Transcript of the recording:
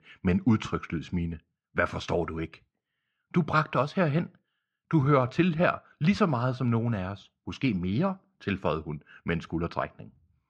med en udtryksløs mine. Hvad forstår du ikke? Du bragte os herhen." Du hører til her, lige så meget som nogen af os. Måske mere, tilføjede hun med en skuldertrækning.